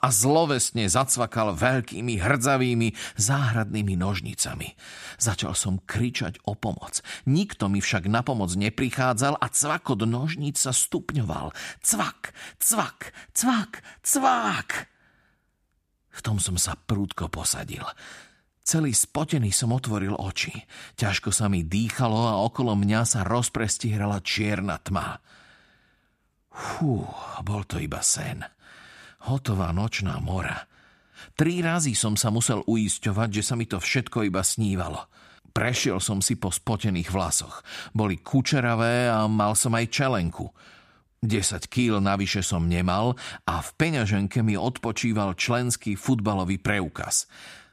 a zlovesne zacvakal veľkými hrdzavými záhradnými nožnicami. Začal som kričať o pomoc. Nikto mi však na pomoc neprichádzal a cvak od sa stupňoval. «Cvak! Cvak! Cvak! Cvak!» V tom som sa prúdko posadil. Celý spotený som otvoril oči. Ťažko sa mi dýchalo a okolo mňa sa rozprestihrala čierna tma. Fú, bol to iba sen. Hotová nočná mora. Tri razy som sa musel uísťovať, že sa mi to všetko iba snívalo. Prešiel som si po spotených vlasoch. Boli kučeravé a mal som aj čelenku. Desať kýl navyše som nemal a v peňaženke mi odpočíval členský futbalový preukaz.